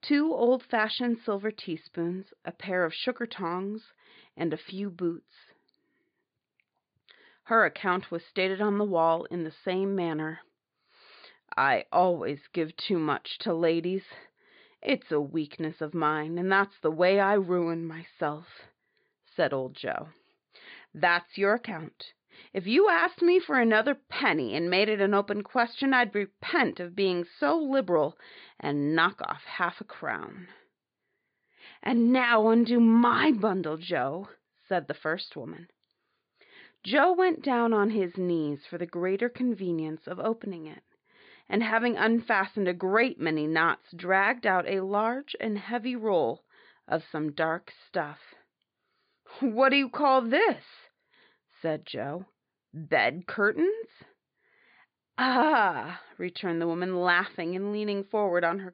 two old-fashioned silver teaspoons a pair of sugar tongs and a few boots her account was stated on the wall in the same manner i always give too much to ladies it's a weakness of mine and that's the way i ruin myself said old joe that's your account if you asked me for another penny and made it an open question, I'd repent of being so liberal and knock off half a crown. And now undo my bundle, Joe, said the first woman. Joe went down on his knees for the greater convenience of opening it, and having unfastened a great many knots, dragged out a large and heavy roll of some dark stuff. What do you call this? Said Joe. Bed curtains? Ah, returned the woman laughing and leaning forward on her